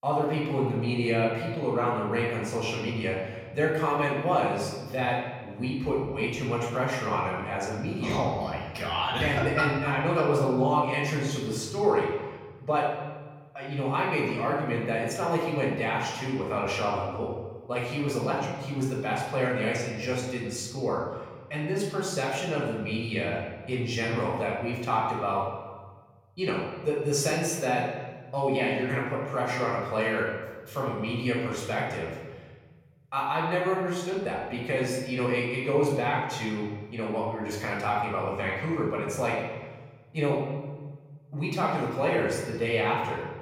other people in the media people around the rank on social media their comment was that we put way too much pressure on him as a media. Group. Oh my god. and, and and I know that was a long entrance to the story, but you know, I made the argument that it's not like he went dash 2 without a shot on goal. Like he was electric. He was the best player on the ice and just didn't score. And this perception of the media in general that we've talked about, you know, the the sense that oh yeah, you're going to put pressure on a player f- from a media perspective i've never understood that because you know it, it goes back to you know what we were just kind of talking about with vancouver but it's like you know we talked to the players the day after